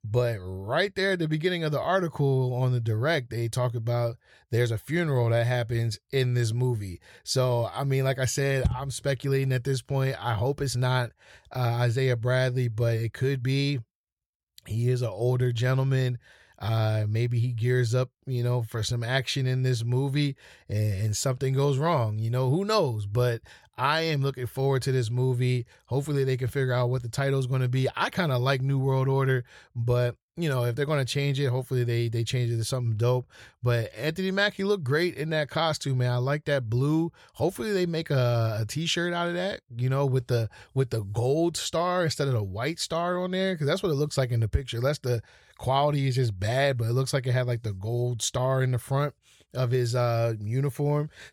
but right there at the beginning of the article on the direct they talk about there's a funeral that happens in this movie so i mean like i said i'm speculating at this point i hope it's not uh, isaiah bradley but it could be he is an older gentleman uh, maybe he gears up, you know, for some action in this movie and something goes wrong. You know, who knows? But I am looking forward to this movie. Hopefully they can figure out what the title is going to be. I kind of like New World Order, but you know if they're going to change it hopefully they they change it to something dope but anthony mackie looked great in that costume man i like that blue hopefully they make a, a t-shirt out of that you know with the with the gold star instead of the white star on there because that's what it looks like in the picture unless the quality is just bad but it looks like it had like the gold star in the front of his uh uniform